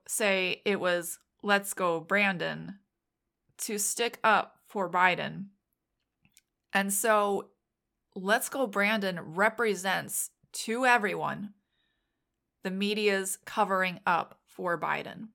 say it was. Let's go, Brandon, to stick up for Biden. And so, Let's Go, Brandon represents to everyone the media's covering up for Biden.